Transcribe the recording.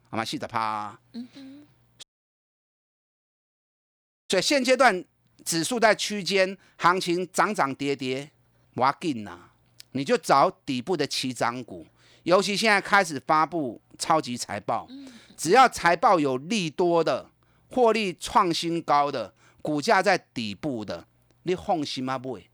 好吗，四十趴。所以现阶段指数在区间，行情涨涨跌跌，挖劲呐！你就找底部的起涨股，尤其现在开始发布超级财报，只要财报有利多的，获利创新高的，股价在底部的，你放心啊买